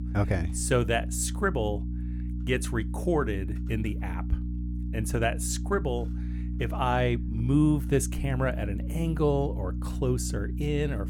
Okay. So that scribble gets recorded in the app. And so that scribble, if I move this camera at an angle or closer in or